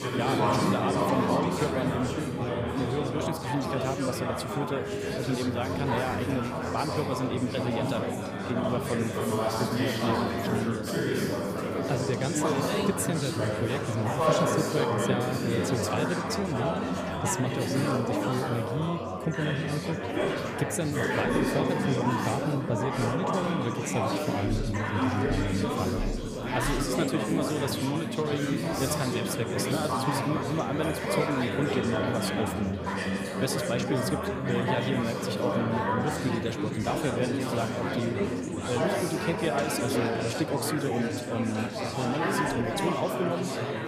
äh, ja, bestimmte Arten von Baukörpern eben eine höhere Durchschnittsgeschwindigkeit haben, was da dazu führte, dass man eben sagen kann, naja, eigene Bahnkörper sind eben resilienter gegenüber von, von großen Niederschlägen oder Schneeniederschlägen. Also der ganze Witz hinter diesem Projekt, diesem Efficiency-Projekt, ist ja äh, CO2-Reduktion. Ne? Das macht ja auch Sinn, wenn man sich viel Energiekomponenten anguckt. Gibt es denn noch weitere Vorteile von diesem datenbasierten Monitoring oder geht es da wirklich vor allem um, um diesen einen Fall? Also es ist natürlich immer so, dass Monitoring jetzt kein Selbstzweck ist. Ne? Also es muss immer, immer anwendungsbezogen einen Grund geben, warum was aufgenommen wird. Bestes Beispiel, es gibt äh, ja hier in Leipzig auch ein äh, luftgüte dashboard und dafür werden sozusagen auch die... Luftgüte-KPIs, also Stickoxide und ähm, Kohlenmonoxid und Ozon aufgenommen